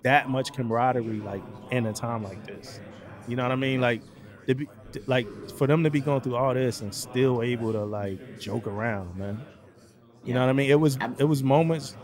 that much camaraderie, like in a time like this. You know what I mean? Yeah. Like, to be th- like for them to be going through all this and still able to like joke around, man. Yeah. You know what I mean? It was I'm- it was moments.